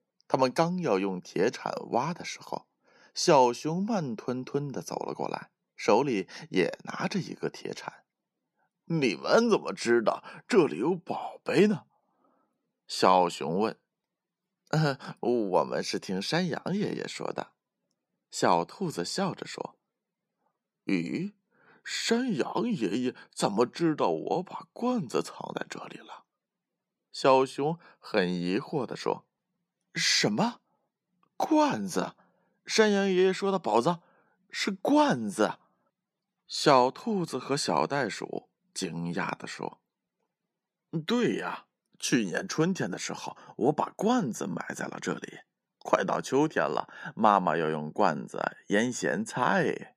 他们刚要用铁铲挖的时候，小熊慢吞吞的走了过来，手里也拿着一个铁铲。“你们怎么知道这里有宝贝呢？”小熊问。嗯“我们是听山羊爷爷说的。”小兔子笑着说。“咦，山羊爷爷怎么知道我把罐子藏在这里了？”小熊很疑惑的说。什么罐子？山羊爷爷说的宝藏是罐子。小兔子和小袋鼠惊讶的说：“对呀、啊，去年春天的时候，我把罐子埋在了这里。快到秋天了，妈妈要用罐子腌咸菜